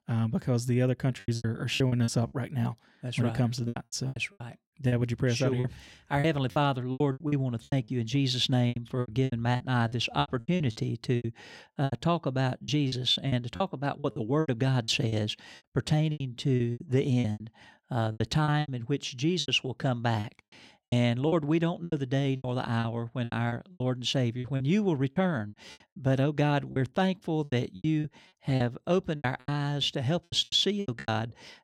Uh, because the other countries are, are showing us up right now, that's when right. it comes to that. So that's right, Dad. Would you pray us sure. out of here, our heavenly Father, Lord? We want to thank you in Jesus' name for giving Matt and I this opportunity to uh, talk about Jesus and to talk about what the Word of God says pertaining to the end. Uh, the time in which Jesus will come back. And Lord, we don't know the day nor the hour when our Lord and Savior, when you will return. But, oh God, we're thankful that you have opened our eyes to help us to see, oh God,